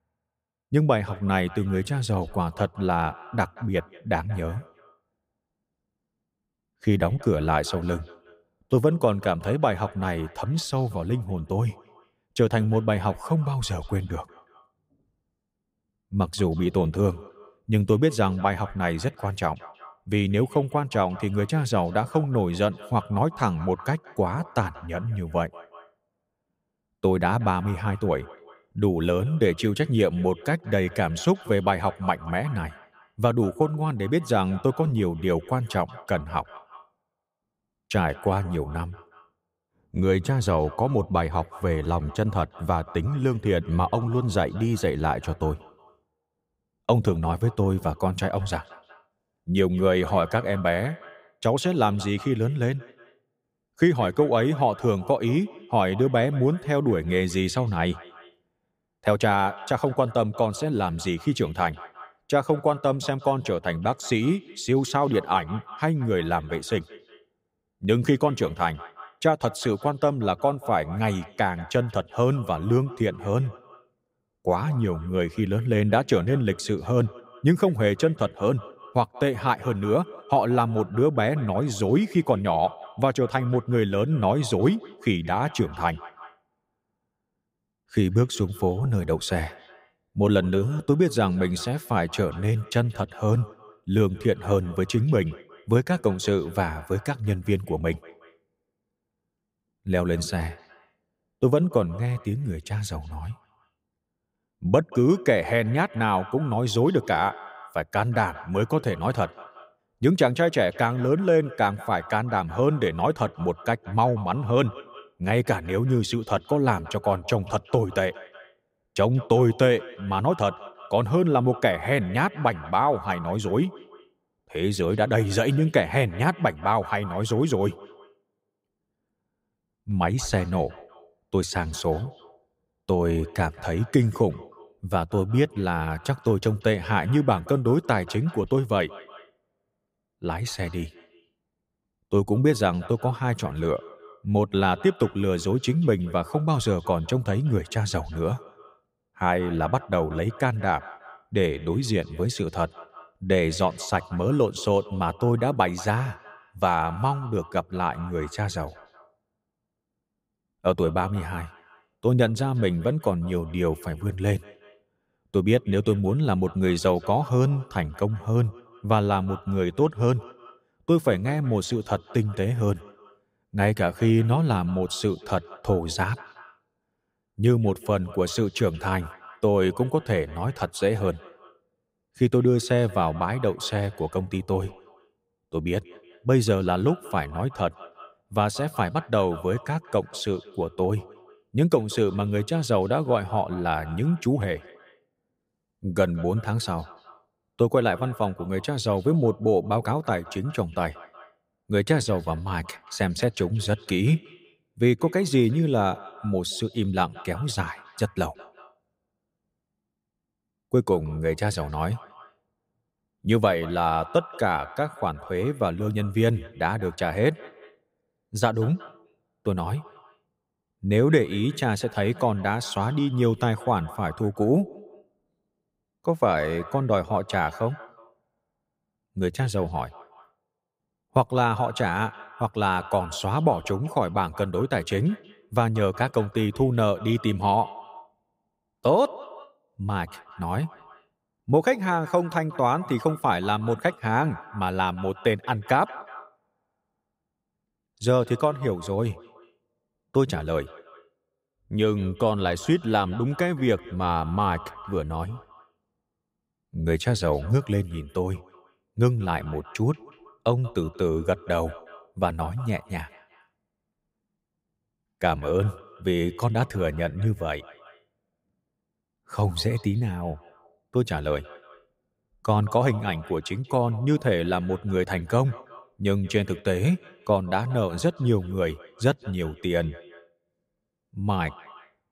nhưng bài học này từ người cha giàu quả thật là đặc biệt đáng nhớ khi đóng cửa lại sau lưng, tôi vẫn còn cảm thấy bài học này thấm sâu vào linh hồn tôi, trở thành một bài học không bao giờ quên được. Mặc dù bị tổn thương, nhưng tôi biết rằng bài học này rất quan trọng, vì nếu không quan trọng thì người cha giàu đã không nổi giận hoặc nói thẳng một cách quá tàn nhẫn như vậy. Tôi đã 32 tuổi, đủ lớn để chịu trách nhiệm một cách đầy cảm xúc về bài học mạnh mẽ này và đủ khôn ngoan để biết rằng tôi có nhiều điều quan trọng cần học trải qua nhiều năm người cha giàu có một bài học về lòng chân thật và tính lương thiện mà ông luôn dạy đi dạy lại cho tôi ông thường nói với tôi và con trai ông rằng nhiều người hỏi các em bé cháu sẽ làm gì khi lớn lên khi hỏi câu ấy họ thường có ý hỏi đứa bé muốn theo đuổi nghề gì sau này theo cha cha không quan tâm con sẽ làm gì khi trưởng thành cha không quan tâm xem con trở thành bác sĩ siêu sao điện ảnh hay người làm vệ sinh nhưng khi con trưởng thành cha thật sự quan tâm là con phải ngày càng chân thật hơn và lương thiện hơn quá nhiều người khi lớn lên đã trở nên lịch sự hơn nhưng không hề chân thật hơn hoặc tệ hại hơn nữa họ là một đứa bé nói dối khi còn nhỏ và trở thành một người lớn nói dối khi đã trưởng thành khi bước xuống phố nơi đậu xe một lần nữa tôi biết rằng mình sẽ phải trở nên chân thật hơn lương thiện hơn với chính mình với các cộng sự và với các nhân viên của mình leo lên xe tôi vẫn còn nghe tiếng người cha giàu nói bất cứ kẻ hèn nhát nào cũng nói dối được cả phải can đảm mới có thể nói thật những chàng trai trẻ càng lớn lên càng phải can đảm hơn để nói thật một cách mau mắn hơn ngay cả nếu như sự thật có làm cho con trông thật tồi tệ trông tồi tệ mà nói thật còn hơn là một kẻ hèn nhát bảnh bao hay nói dối thế giới đã đầy rẫy những kẻ hèn nhát bảnh bao hay nói dối rồi máy xe nổ tôi sang số tôi cảm thấy kinh khủng và tôi biết là chắc tôi trông tệ hại như bảng cân đối tài chính của tôi vậy lái xe đi tôi cũng biết rằng tôi có hai chọn lựa một là tiếp tục lừa dối chính mình và không bao giờ còn trông thấy người cha giàu nữa hai là bắt đầu lấy can đạp để đối diện với sự thật để dọn sạch mớ lộn xộn mà tôi đã bày ra và mong được gặp lại người cha giàu. Ở tuổi 32, tôi nhận ra mình vẫn còn nhiều điều phải vươn lên. Tôi biết nếu tôi muốn là một người giàu có hơn, thành công hơn và là một người tốt hơn, tôi phải nghe một sự thật tinh tế hơn, ngay cả khi nó là một sự thật thổ giáp. Như một phần của sự trưởng thành, tôi cũng có thể nói thật dễ hơn khi tôi đưa xe vào bãi đậu xe của công ty tôi. Tôi biết bây giờ là lúc phải nói thật và sẽ phải bắt đầu với các cộng sự của tôi, những cộng sự mà người cha giàu đã gọi họ là những chú hề. Gần 4 tháng sau, tôi quay lại văn phòng của người cha giàu với một bộ báo cáo tài chính trong tay. Người cha giàu và Mike xem xét chúng rất kỹ vì có cái gì như là một sự im lặng kéo dài rất lâu. Cuối cùng, người cha giàu nói, như vậy là tất cả các khoản thuế và lương nhân viên đã được trả hết dạ đúng tôi nói nếu để ý cha sẽ thấy con đã xóa đi nhiều tài khoản phải thu cũ có phải con đòi họ trả không người cha giàu hỏi hoặc là họ trả hoặc là còn xóa bỏ chúng khỏi bảng cân đối tài chính và nhờ các công ty thu nợ đi tìm họ tốt mike nói một khách hàng không thanh toán thì không phải là một khách hàng mà là một tên ăn cắp. Giờ thì con hiểu rồi. Tôi trả lời. Nhưng con lại suýt làm đúng cái việc mà Mike vừa nói. Người cha giàu ngước lên nhìn tôi, ngưng lại một chút, ông từ từ gật đầu và nói nhẹ nhàng. Cảm ơn vì con đã thừa nhận như vậy. Không dễ tí nào, Tôi trả lời. Con có hình ảnh của chính con như thể là một người thành công, nhưng trên thực tế, con đã nợ rất nhiều người, rất nhiều tiền. Mike